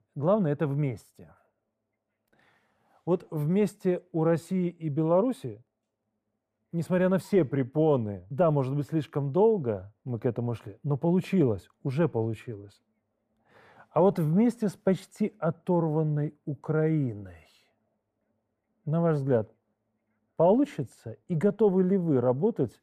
Главное ⁇ это вместе. Вот вместе у России и Беларуси, несмотря на все препоны, да, может быть, слишком долго мы к этому шли, но получилось, уже получилось. А вот вместе с почти оторванной Украиной, на ваш взгляд, получится и готовы ли вы